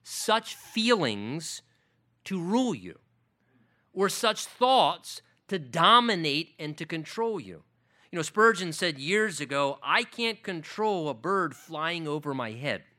such feelings to rule you or such thoughts to dominate and to control you. You know, Spurgeon said years ago I can't control a bird flying over my head,